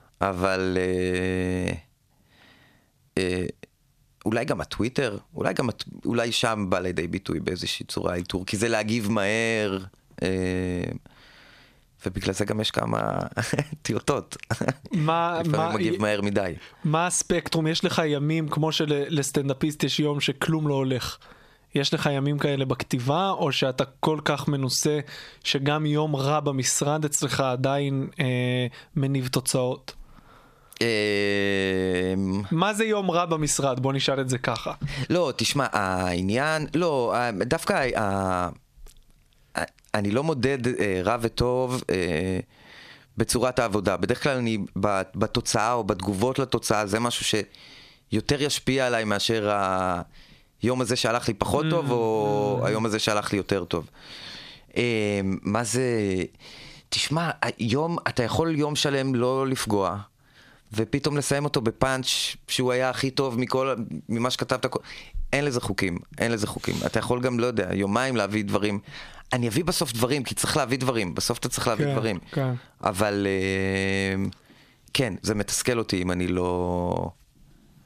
אבל... אה, אה, אולי גם הטוויטר, אולי גם, אולי שם בא לידי ביטוי באיזושהי צורה איתור, כי זה להגיב מהר. אה, ובגלל זה גם יש כמה טיוטות. ما, מה, מה, לפעמים מגיב ye, מהר מדי. מה הספקטרום? יש לך ימים, כמו שלסטנדאפיסט של, יש יום שכלום לא הולך, יש לך ימים כאלה בכתיבה, או שאתה כל כך מנוסה, שגם יום רע במשרד אצלך עדיין אה, מניב תוצאות? מה uh, זה יום רע במשרד? בוא נשאל את זה ככה. לא, תשמע, העניין... לא, דווקא... אני לא מודד רע וטוב בצורת העבודה. בדרך כלל אני... בתוצאה או בתגובות לתוצאה, זה משהו שיותר ישפיע עליי מאשר היום הזה שהלך לי פחות mm. טוב, או mm. היום הזה שהלך לי יותר טוב. Uh, מה זה... תשמע, היום... אתה יכול יום שלם לא לפגוע. ופתאום לסיים אותו בפאנץ', שהוא היה הכי טוב מכל, ממה שכתבת. אין לזה חוקים, אין לזה חוקים. אתה יכול גם, לא יודע, יומיים להביא דברים. אני אביא בסוף דברים, כי צריך להביא דברים. בסוף אתה צריך כן, להביא כן. דברים. כן, כן. אבל כן, זה מתסכל אותי אם אני לא...